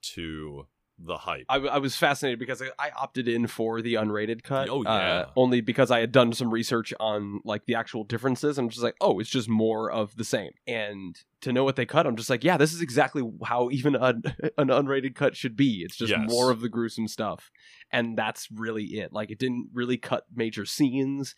to the hype. I, I was fascinated because I opted in for the unrated cut. Oh yeah. uh, only because I had done some research on like the actual differences. I'm just like, oh, it's just more of the same. And to know what they cut, I'm just like, yeah, this is exactly how even a, an unrated cut should be. It's just yes. more of the gruesome stuff, and that's really it. Like it didn't really cut major scenes.